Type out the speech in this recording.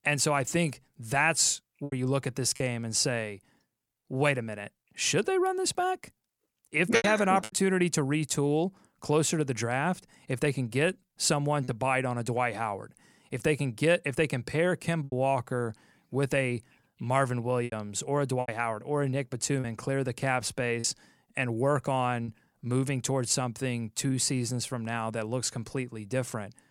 And so I think that's where you look at this game and say, wait a minute, should they run this back? If they have an opportunity to retool closer to the draft, if they can get someone to bite on a Dwight Howard, if they can get if they can pair Kimba Walker with a Marvin Williams or a Dwight Howard or a Nick Batum and clear the cap space and work on moving towards something two seasons from now that looks completely different.